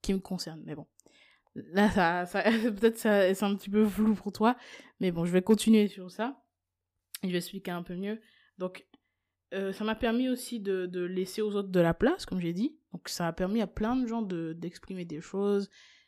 qui me concernent mais bon là ça, ça peut-être ça c'est un petit peu flou pour toi mais bon je vais continuer sur ça je vais expliquer un peu mieux donc, euh, ça m'a permis aussi de, de laisser aux autres de la place, comme j'ai dit. Donc, ça a permis à plein de gens de, d'exprimer des choses